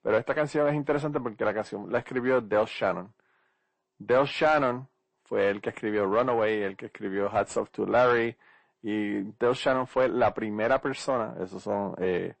pero esta canción es interesante porque la canción la escribió Del Shannon. Del Shannon fue el que escribió Runaway, el que escribió Hats Off to Larry. Y Del Shannon fue la primera persona, esos son